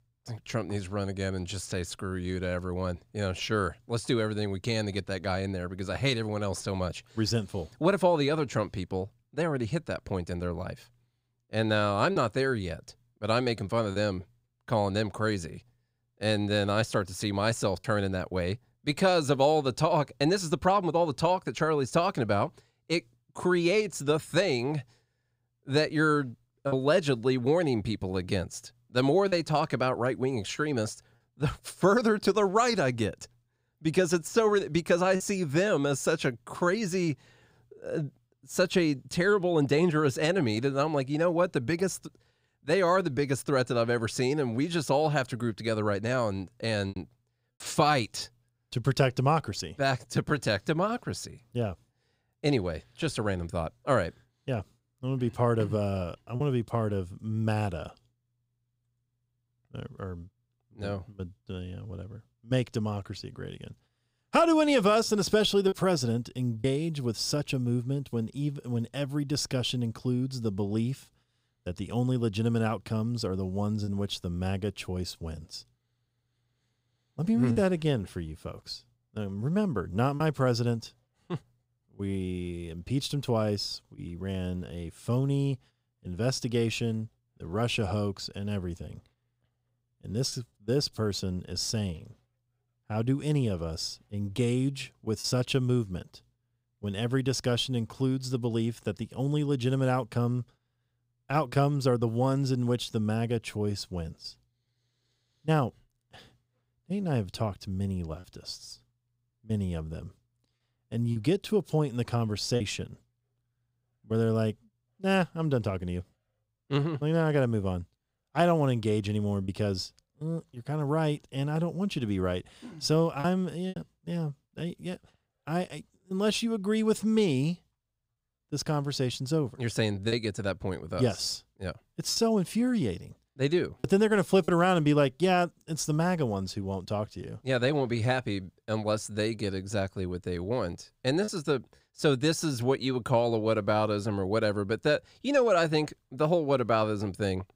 think Trump needs to run again and just say screw you to everyone. You know, sure, let's do everything we can to get that guy in there because I hate everyone else so much. Resentful. What if all the other Trump people they already hit that point in their life? And now I'm not there yet, but I'm making fun of them, calling them crazy. And then I start to see myself turning that way because of all the talk. And this is the problem with all the talk that Charlie's talking about. It creates the thing that you're allegedly warning people against. The more they talk about right-wing extremists, the further to the right I get. Because it's so because I see them as such a crazy uh, such a terrible and dangerous enemy that i'm like you know what the biggest they are the biggest threat that i've ever seen and we just all have to group together right now and and fight to protect democracy back to protect democracy yeah anyway just a random thought all right yeah i want to be part of uh i want to be part of Mata. or, or no but uh, yeah whatever make democracy great again how do any of us, and especially the president, engage with such a movement when, ev- when every discussion includes the belief that the only legitimate outcomes are the ones in which the MAGA choice wins? Let me read hmm. that again for you folks. Um, remember, not my president. we impeached him twice, we ran a phony investigation, the Russia hoax, and everything. And this, this person is saying. How do any of us engage with such a movement when every discussion includes the belief that the only legitimate outcome outcomes are the ones in which the MAGA choice wins now, Nate and I have talked to many leftists, many of them. And you get to a point in the conversation where they're like, nah, I'm done talking to you mm-hmm. like, now. Nah, I got to move on. I don't want to engage anymore because. You're kind of right, and I don't want you to be right. So I'm, yeah, yeah, I, yeah. I, I unless you agree with me, this conversation's over. You're saying they get to that point with us. Yes. Yeah. It's so infuriating. They do. But then they're gonna flip it around and be like, "Yeah, it's the MAGA ones who won't talk to you." Yeah, they won't be happy unless they get exactly what they want. And this is the so this is what you would call a whataboutism or whatever. But that you know what I think the whole whataboutism thing.